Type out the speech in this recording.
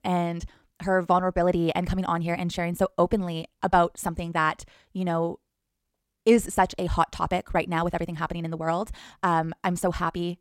and her vulnerability and coming on here and sharing so openly about something that, you know, is such a hot topic right now with everything happening in the world. Um, I'm so happy